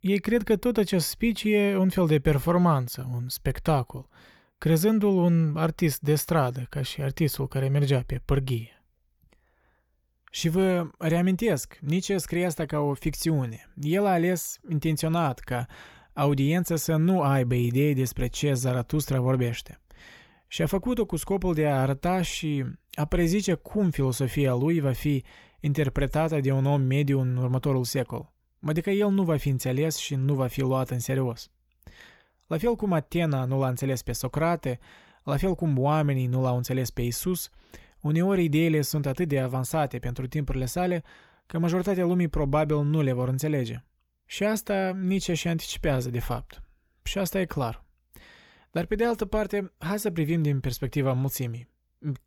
ei cred că tot acest speech e un fel de performanță, un spectacol crezându-l un artist de stradă, ca și artistul care mergea pe pârghie. Și vă reamintesc, Nietzsche scrie asta ca o ficțiune. El a ales intenționat ca audiența să nu aibă idei despre ce Zaratustra vorbește și a făcut-o cu scopul de a arăta și a prezice cum filosofia lui va fi interpretată de un om mediu în următorul secol. Adică el nu va fi înțeles și nu va fi luat în serios. La fel cum Atena nu l-a înțeles pe Socrate, la fel cum oamenii nu l-au înțeles pe Isus, uneori ideile sunt atât de avansate pentru timpurile sale că majoritatea lumii probabil nu le vor înțelege. Și asta nici și anticipează, de fapt. Și asta e clar. Dar, pe de altă parte, hai să privim din perspectiva mulțimii.